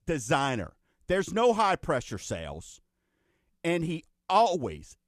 designer there's no high pressure sales and he always